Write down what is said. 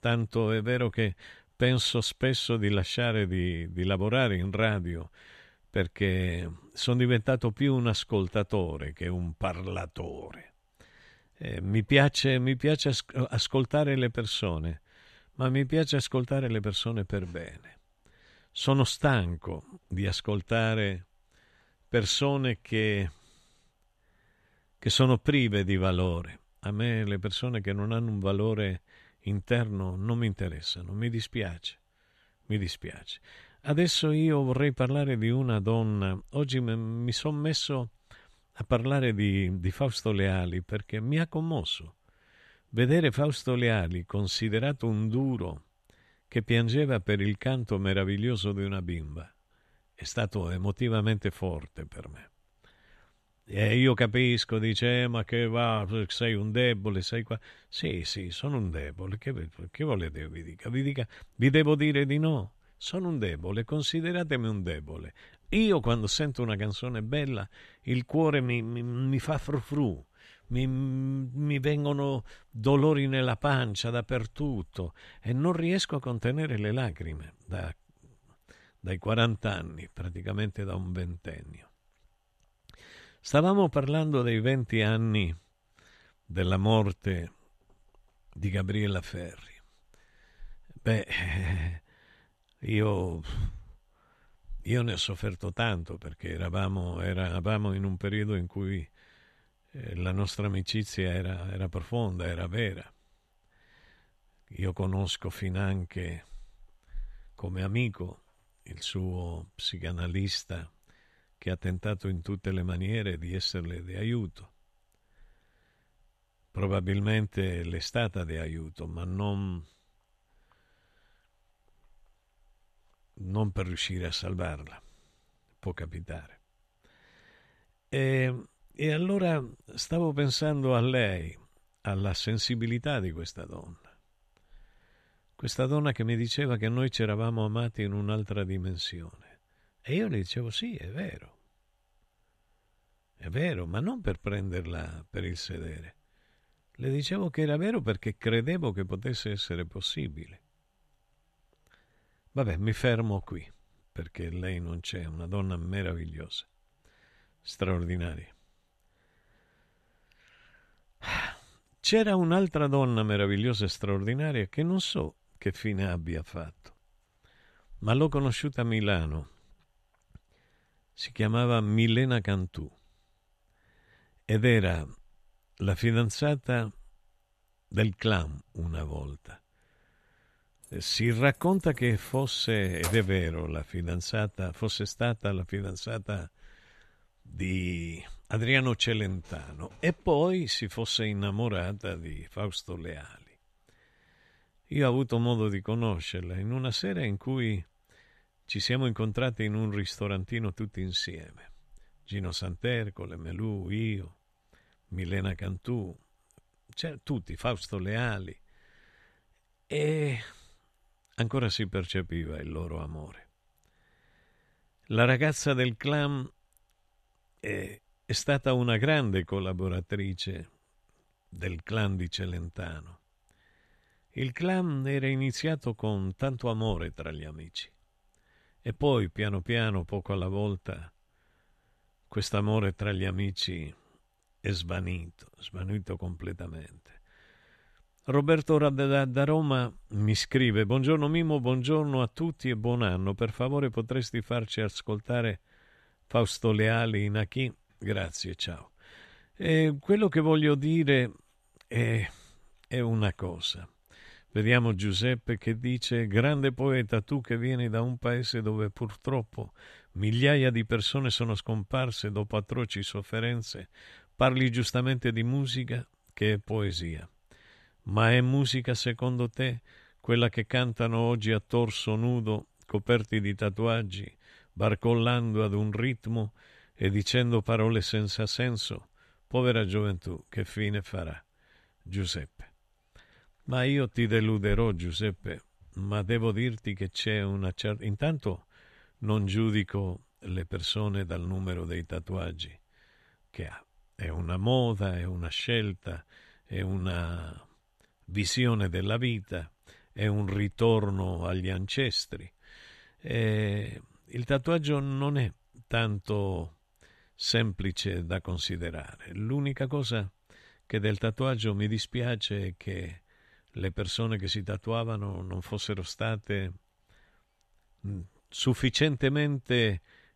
tanto è vero che penso spesso di lasciare di, di lavorare in radio perché sono diventato più un ascoltatore che un parlatore. Eh, mi, piace, mi piace ascoltare le persone, ma mi piace ascoltare le persone per bene. Sono stanco di ascoltare persone che, che sono prive di valore. A me le persone che non hanno un valore interno non mi interessano. Mi dispiace, mi dispiace. Adesso io vorrei parlare di una donna. Oggi mi sono messo a parlare di, di Fausto Leali perché mi ha commosso. Vedere Fausto Leali considerato un duro, che piangeva per il canto meraviglioso di una bimba, è stato emotivamente forte per me. E io capisco, dice, eh, ma che va, sei un debole, sei qua. Sì, sì, sono un debole. Che, che volete che vi dica? Vi devo dire di no sono un debole consideratemi un debole io quando sento una canzone bella il cuore mi, mi, mi fa froufru mi, mi vengono dolori nella pancia dappertutto e non riesco a contenere le lacrime da, dai 40 anni praticamente da un ventennio stavamo parlando dei 20 anni della morte di gabriella ferri beh io, io ne ho sofferto tanto perché eravamo, eravamo in un periodo in cui la nostra amicizia era, era profonda, era vera. Io conosco fin anche come amico il suo psicanalista che ha tentato in tutte le maniere di esserle di aiuto. Probabilmente le è stata di aiuto, ma non... Non per riuscire a salvarla, può capitare. E, e allora stavo pensando a lei, alla sensibilità di questa donna, questa donna che mi diceva che noi ci eravamo amati in un'altra dimensione e io le dicevo sì, è vero, è vero, ma non per prenderla per il sedere, le dicevo che era vero perché credevo che potesse essere possibile. Vabbè, mi fermo qui, perché lei non c'è, una donna meravigliosa, straordinaria. C'era un'altra donna meravigliosa e straordinaria che non so che fine abbia fatto. Ma l'ho conosciuta a Milano. Si chiamava Milena Cantù. Ed era la fidanzata del Clan una volta. Si racconta che fosse, ed è vero, la fidanzata fosse stata la fidanzata di Adriano Celentano e poi si fosse innamorata di Fausto Leali. Io ho avuto modo di conoscerla in una sera in cui ci siamo incontrati in un ristorantino tutti insieme: Gino Sant'Ercole, Melù Io, Milena Cantù, cioè tutti, Fausto Leali. E Ancora si percepiva il loro amore. La ragazza del clan è, è stata una grande collaboratrice del clan di Celentano. Il clan era iniziato con tanto amore tra gli amici, e poi, piano piano, poco alla volta, questo amore tra gli amici è svanito, svanito completamente. Roberto Rada da Roma mi scrive Buongiorno Mimo, buongiorno a tutti e buon anno. Per favore potresti farci ascoltare Fausto Leali in Achi? Grazie, ciao. E quello che voglio dire è, è una cosa. Vediamo Giuseppe che dice Grande poeta tu che vieni da un paese dove purtroppo migliaia di persone sono scomparse dopo atroci sofferenze, parli giustamente di musica che è poesia. Ma è musica secondo te, quella che cantano oggi a torso nudo, coperti di tatuaggi, barcollando ad un ritmo e dicendo parole senza senso? Povera gioventù, che fine farà Giuseppe? Ma io ti deluderò Giuseppe, ma devo dirti che c'è una certa... Intanto non giudico le persone dal numero dei tatuaggi che ha. È una moda, è una scelta, è una visione della vita, è un ritorno agli ancestri. E il tatuaggio non è tanto semplice da considerare. L'unica cosa che del tatuaggio mi dispiace è che le persone che si tatuavano non fossero state sufficientemente